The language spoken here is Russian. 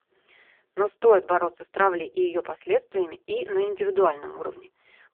Но стоит бороться с травлей и ее последствиями и на индивидуальном уровне.